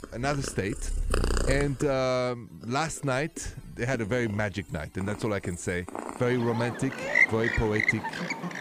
another state and uh, last night, they had a very magic night, and that's all I can say. Very romantic, very poetic.